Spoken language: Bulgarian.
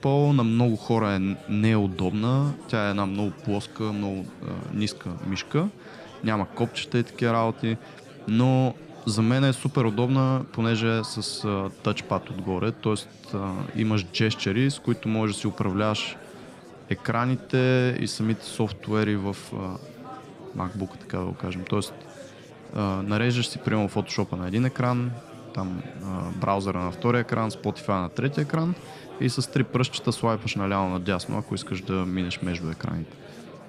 на много хора е неудобна. Тя е една много плоска, много е, ниска мишка. Няма копчета и такива работи, Но за мен е супер удобна, понеже е с тачпад е, отгоре. Тоест е, е, имаш жестовери, с които можеш да си управляваш екраните и самите софтуери в е, MacBook, така да го кажем. Тоест е, е, нареждаш си прямо в Photoshop на един екран там браузъра на втория екран, Spotify на третия екран и с три пръщчета слайпаш наляво надясно. ако искаш да минеш между екраните.